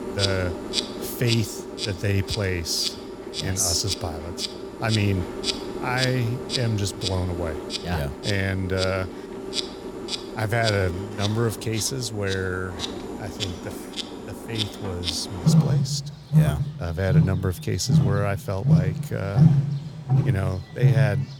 the Faith that they place yes. in us as pilots. I mean, I am just blown away. Yeah, yeah. and uh, I've had a number of cases where I think the f- the faith was misplaced. Yeah, I've had a number of cases where I felt like, uh, you know, they had